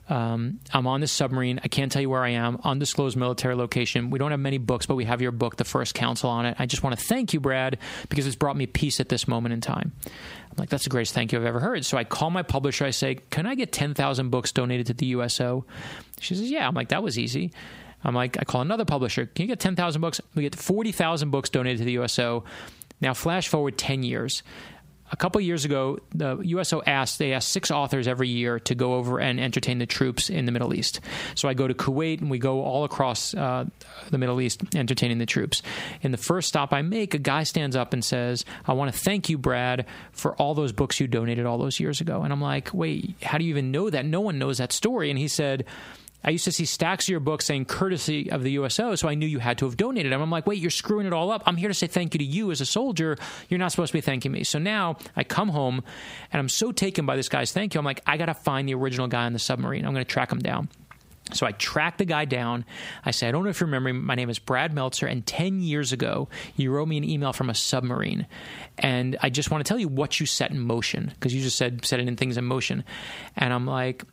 um, "I'm on this submarine. I can't tell you where I am. Undisclosed military location. We don't have many books, but we have your book, The First Council, on it. I just want to thank you, Brad, because it's brought me peace at this moment in time. I'm like that's the greatest thank you I've ever heard. So I call my publisher. I say, "Can I get 10,000 books donated to the USO? she says, yeah, i'm like, that was easy. i'm like, i call another publisher. can you get 10,000 books? we get 40,000 books donated to the uso. now, flash forward 10 years. a couple of years ago, the uso asked, they asked six authors every year to go over and entertain the troops in the middle east. so i go to kuwait, and we go all across uh, the middle east entertaining the troops. in the first stop i make, a guy stands up and says, i want to thank you, brad, for all those books you donated all those years ago. and i'm like, wait, how do you even know that? no one knows that story. and he said, I used to see stacks of your books, saying "Courtesy of the USO," so I knew you had to have donated them. I'm like, "Wait, you're screwing it all up." I'm here to say thank you to you as a soldier. You're not supposed to be thanking me. So now I come home, and I'm so taken by this guy's thank you. I'm like, I gotta find the original guy on the submarine. I'm gonna track him down. So I track the guy down. I say, I don't know if you remember me. My name is Brad Meltzer, and ten years ago, you wrote me an email from a submarine, and I just want to tell you what you set in motion because you just said setting things in motion. And I'm